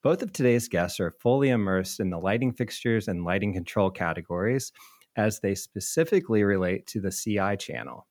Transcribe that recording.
Both of today's guests are fully immersed in the lighting fixtures and lighting control categories as they specifically relate to the CI channel